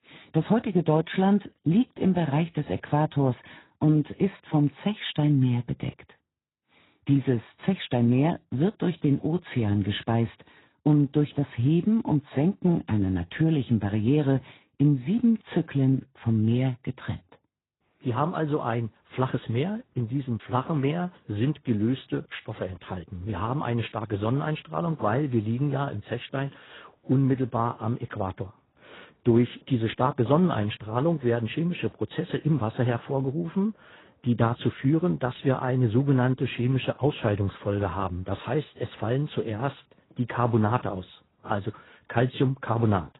Das heutige Deutschland liegt im Bereich des Äquators und ist vom Zechsteinmeer bedeckt. Dieses Zechsteinmeer wird durch den Ozean gespeist und durch das Heben und Senken einer natürlichen Barriere in sieben Zyklen vom Meer getrennt. Wir haben also ein flaches Meer. In diesem flachen Meer sind gelöste Stoffe enthalten. Wir haben eine starke Sonneneinstrahlung, weil wir liegen ja im Zechstein unmittelbar am Äquator. Durch diese starke Sonneneinstrahlung werden chemische Prozesse im Wasser hervorgerufen, die dazu führen, dass wir eine sogenannte chemische Ausscheidungsfolge haben. Das heißt, es fallen zuerst die Carbonate aus, also Calciumcarbonat.